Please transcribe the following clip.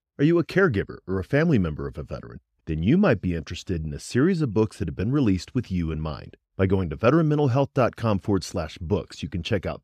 Are you a caregiver or a family member of a veteran? Then you might be interested in a series of books that have been released with you in mind. By going to veteranmentalhealth.com forward slash books, you can check out